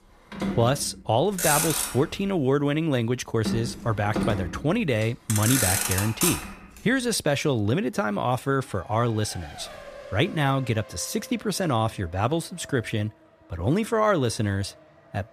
Plus, all of Babel's 14 award-winning language courses are backed by their 20-day money-back guarantee. Here's a special limited-time offer for our listeners. Right now, get up to 60% off your Babel subscription, but only for our listeners, at